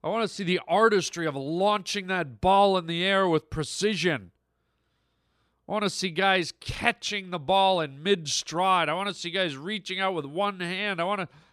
i want to see the artistry of launching that ball in the air with precision i want to see guys catching the ball in mid stride i want to see guys reaching out with one hand i want to